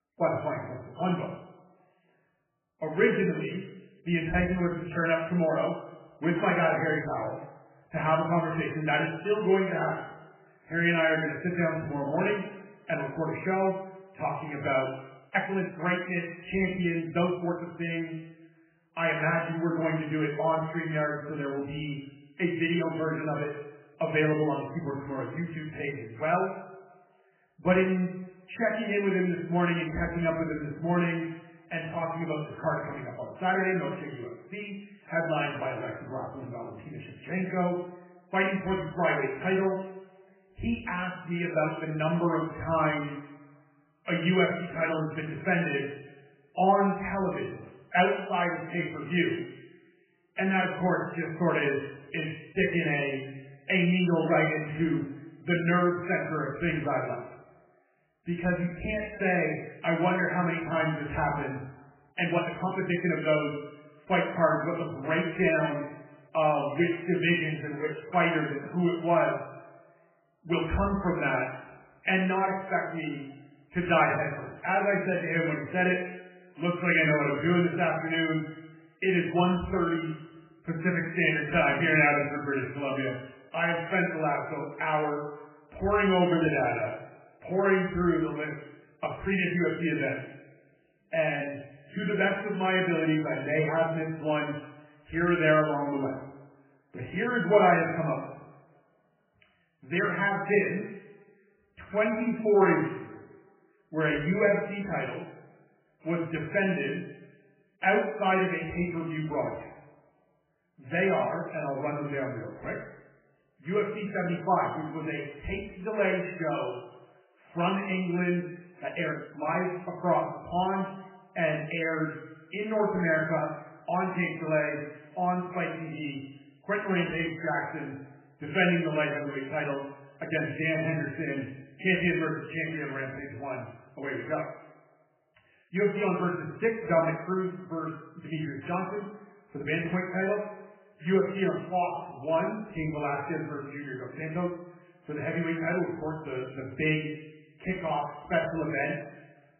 by the fine folks at one bone originally the intention was to turn up tomorrow with my guy Harry Powell to have a conversation that is still going to happen. Harry and I are going to sit down tomorrow morning and record a show talking about excellence, greatness, champions, those sorts of things. I imagine we're going to do it on StreamYard. So there will be a video version of it available on the Keyboard Kimura YouTube page as well. But in checking in with him this morning and catching up with him this morning, and talking about this card coming up on Saturday, Noche UFC, headlined by Alexa Grasso and Valentina Shevchenko, fighting for the flyweight title. He asked me about the number of times a UFC title has been defended on television outside of pay per view. And that, of course, just sort of is, is sticking a, a needle right into the nerve center of things I like. Because you can't say, I wonder how many times this happened and what the composition of those fight cards, what the breakdown of which divisions and which fighters and who it was will come from that and not expect me to dive headfirst. As I said to him when he said it, looks like I know what I'm doing this afternoon. It is 1:30 Pacific Standard Time here in Abbotsford, British Columbia. I have spent the last hour pouring over the data, pouring through the list of previous UFC events. And to the best of my abilities, I may have missed one here or there along the way. But here is what I have come up with. There have been 24 instances where a UFC title was defended outside of a pay per view broadcast. They are, and I'll run them down real quick UFC 75, which was a taped delay show from England that aired live across the pond and aired in north america on tape delay on spike tv quentin rampage jackson defending the light heavyweight title against dan henderson champion versus champion rampage 1. away we go ufc on versus six dominic cruz versus demetrius johnson for the bantamweight title ufc on fox one kane velasquez versus junior dos santos for the heavyweight title of course the the big kickoff special event